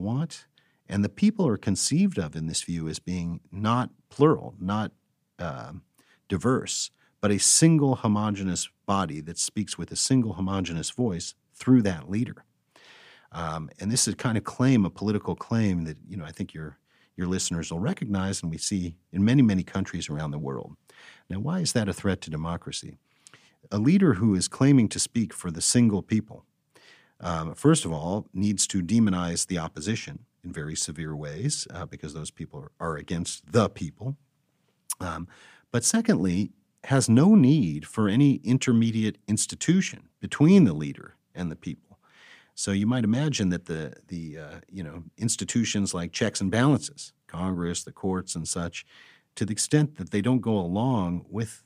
want and the people are conceived of in this view as being not plural not uh, diverse but a single homogenous body that speaks with a single homogenous voice through that leader um, and this is kind of claim a political claim that you know i think you're your listeners will recognize, and we see in many, many countries around the world. Now, why is that a threat to democracy? A leader who is claiming to speak for the single people, um, first of all, needs to demonize the opposition in very severe ways uh, because those people are against the people, um, but secondly, has no need for any intermediate institution between the leader and the people. So, you might imagine that the, the uh, you know, institutions like checks and balances, Congress, the courts, and such, to the extent that they don't go along with